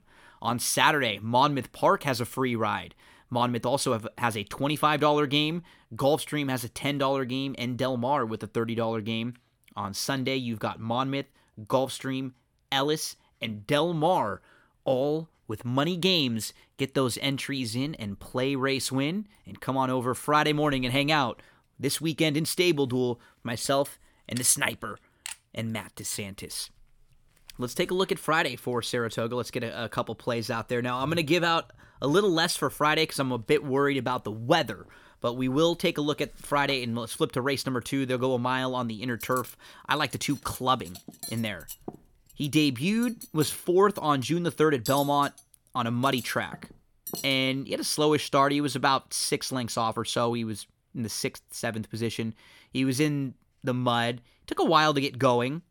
On Saturday, Monmouth Park has a free ride. Monmouth also have, has a twenty-five dollar game. Gulfstream has a ten dollar game, and Del Mar with a thirty dollar game. On Sunday, you've got Monmouth, Gulfstream, Ellis, and Del Mar, all with money games. Get those entries in and play, race, win, and come on over Friday morning and hang out this weekend in Stable Duel, with myself and the Sniper, and Matt DeSantis. Let's take a look at Friday for Saratoga. Let's get a, a couple plays out there. Now, I'm going to give out a little less for Friday because I'm a bit worried about the weather. But we will take a look at Friday and let's flip to race number two. They'll go a mile on the inner turf. I like the two clubbing in there. He debuted, was fourth on June the 3rd at Belmont on a muddy track. And he had a slowish start. He was about six lengths off or so. He was in the sixth, seventh position. He was in the mud. It took a while to get going.